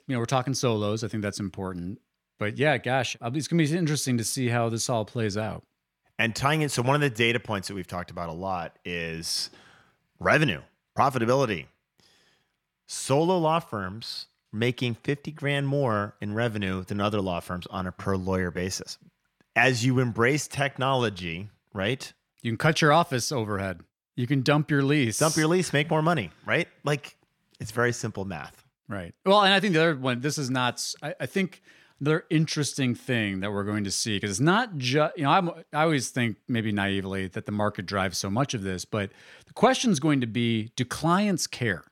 know, we're talking solos. I think that's important. But yeah, gosh, it's gonna be interesting to see how this all plays out. And tying in, so one of the data points that we've talked about a lot is revenue, profitability. Solo law firms... Making 50 grand more in revenue than other law firms on a per lawyer basis. As you embrace technology, right? You can cut your office overhead. You can dump your lease. Dump your lease, make more money, right? Like it's very simple math. Right. Well, and I think the other one, this is not, I, I think another interesting thing that we're going to see, because it's not just, you know, I'm, I always think maybe naively that the market drives so much of this, but the question is going to be do clients care?